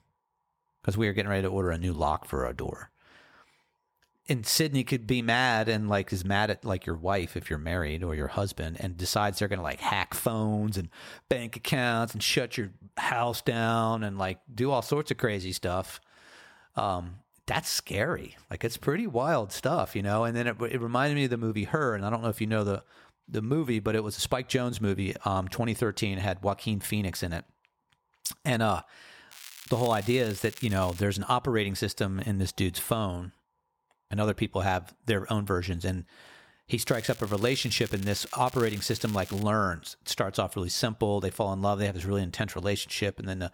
we were getting ready to order a new lock for our door and sydney could be mad and like is mad at like your wife if you're married or your husband and decides they're going to like hack phones and bank accounts and shut your house down and like do all sorts of crazy stuff um, that's scary like it's pretty wild stuff you know and then it, it reminded me of the movie her and i don't know if you know the, the movie but it was a spike jones movie um, 2013 it had joaquin phoenix in it and uh, the whole idea is that you know there's an operating system in this dude's phone and other people have their own versions, and he strikes up a relationship. And this operating system like learns, It starts off really simple. They fall in love. They have this really intense relationship, and then the